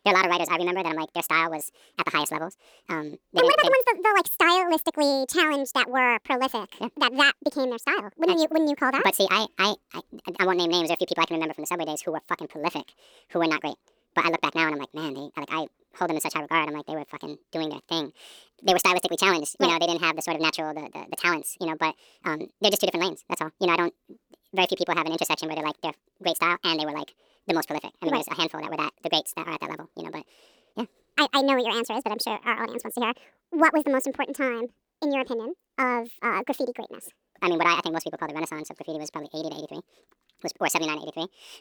There are a lot of writers I remember that I'm like their style was at the highest levels. Um, they and did, what about the did. ones the the like stylistically challenged that were prolific yeah. that that became their style wouldn't and, you wouldn't you call that but see I, I i i I won't name names there are a few people I can remember from the subway days who were fucking prolific who were not great, but I look back now and i'm like man they i like I hold them in such high regard I'm like they were fucking doing their thing. They were stylistically challenged, you right. know they didn't have the sort of natural the, the the talents, you know, but um they're just two different lanes. That's all you know, I don't very few people have an intersection where they're like they're great style and they were like the most prolific. I mean right. there's a handful that were that the greats that are at that level, you know but yeah i I know what your answer is, but I'm sure our audience wants to hear what was the most important time in your opinion? Of uh, graffiti greatness I mean what I, I think most people call the Renaissance of graffiti was probably 80 to 83 was or 79 to